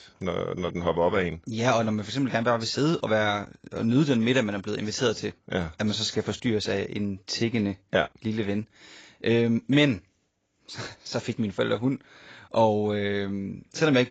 når, når den hopper op af en. Ja, og når man fx bare vil sidde og, og nyde den middag, man er blevet inviteret til, ja. at man så skal forstyrres sig af en tiggende ja. lille ven. Øh, men så fik min forældre hund, og øh, selvom jeg